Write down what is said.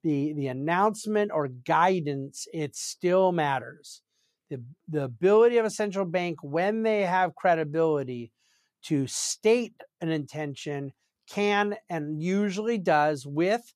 the the announcement or guidance it still matters. The, the ability of a central bank when they have credibility to state an intention can and usually does with